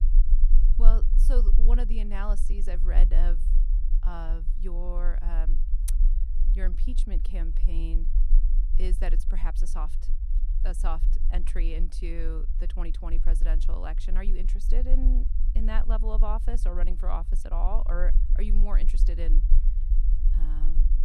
Well, so one of the analyses I've read of of your um, your impeachment campaign is that it's perhaps a soft a soft entry into the 2020 presidential election. Are you interested in in that level of office or running for office at all? or are you more interested in um,